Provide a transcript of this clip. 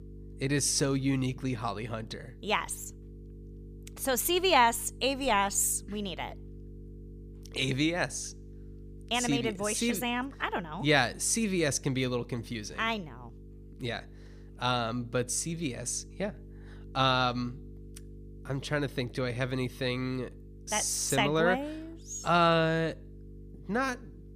It is so uniquely Holly Hunter. Yes. So CVS, AVS, we need it. AVS. Animated CV- voice Shazam? C- I don't know. Yeah, CVS can be a little confusing. I know. Yeah. Um, but CVS, yeah. Um, I'm trying to think do I have anything That's similar? Segues? Uh not